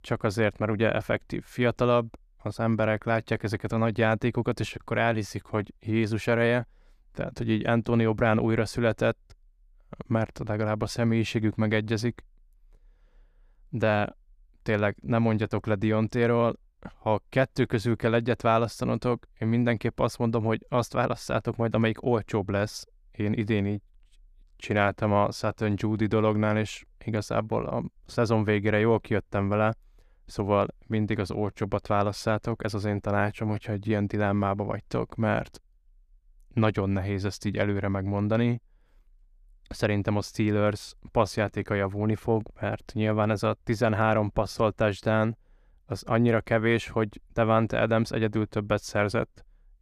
Csak azért, mert ugye effektív fiatalabb, az emberek látják ezeket a nagy játékokat, és akkor elhiszik, hogy Jézus ereje. Tehát, hogy így Antonio Brán újra született, mert legalább a személyiségük megegyezik. De tényleg nem mondjatok le Diontéről. Ha kettő közül kell egyet választanotok, én mindenképp azt mondom, hogy azt választjátok majd, amelyik olcsóbb lesz. Én idén így csináltam a Saturn Judy dolognál, és igazából a szezon végére jól kijöttem vele. Szóval mindig az olcsóbbat választjátok, ez az én tanácsom, hogyha egy ilyen dilemmába vagytok, mert nagyon nehéz ezt így előre megmondani. Szerintem a Steelers passzjátéka javulni fog, mert nyilván ez a 13 passzolt az annyira kevés, hogy Devante Adams egyedül többet szerzett,